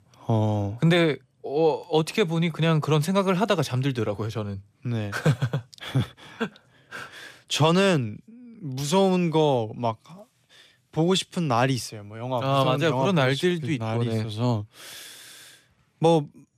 어. 근데 어, 어떻게 보니 그냥 그런 생각을 하다가 잠들더라고요 저는. 네. 저는 무서운 거막 보고 싶은 날이 있어요. 뭐 영화. 아 맞아 그런 날들도 있고. 날이 있거든. 있어서 뭐